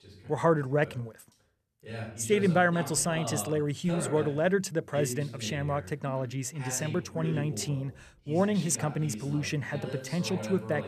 were hard to reckon with. state environmental scientist larry hughes wrote a letter to the president of shamrock technologies in december 2019, warning his company's pollution had the potential to